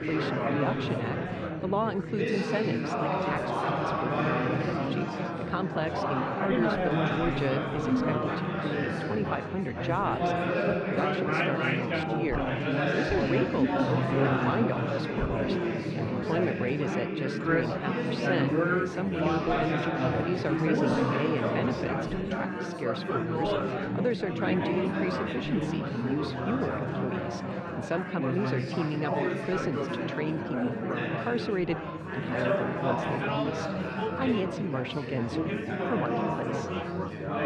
Reduction Act. The law includes incentives like tax credits for renewable energy. The complex in Cartersville, Georgia, is expected to create 2,500 jobs with production starting next year. There is a wrinkle, though. Where to find all those workers. The unemployment rate is at just three and a half percent. Some renewable energy companies are raising pay and benefits to attract scarce workers. Others are trying to increase efficiency and use fewer employees. And some companies are teaming up with prisons to train people who are incarcerated and hire them once they're released. I'm Nancy Marshall Genser for Marketplace.